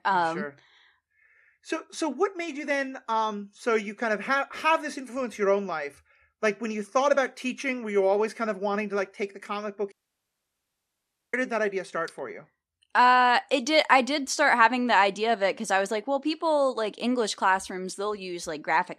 Um so so what made you then um so you kind of have, have this influence your own life? Like when you thought about teaching, were you always kind of wanting to like take the comic book where did that idea start for you? Uh it did I did start having the idea of it because I was like, well, people like English classrooms, they'll use like